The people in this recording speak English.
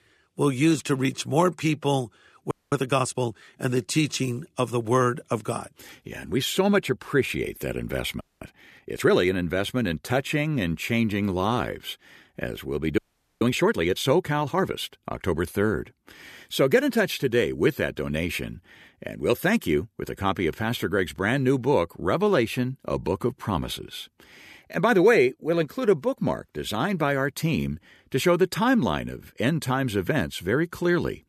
we'll use to reach more people with the gospel and the teaching of the word of God. Yeah, and we so much appreciate that investment. It's really an investment in touching and changing lives, as we'll be doing shortly at SoCal Harvest, October 3rd. So get in touch today with that donation, and we'll thank you with a copy of Pastor Greg's brand new book, Revelation, a Book of Promises. And by the way, we'll include a bookmark designed by our team to show the timeline of end times events very clearly.